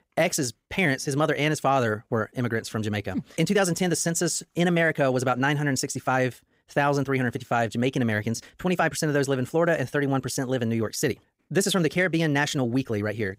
X's parents. His mother and his father were immigrants from Jamaica. Hmm. In 2010, the census in America was about 965. 1355 Jamaican Americans 25% of those live in Florida and 31% live in New York City. This is from the Caribbean National Weekly right here.